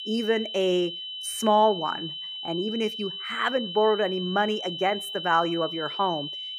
even a small one, and even if you haven't borrowed any money against the value of your home,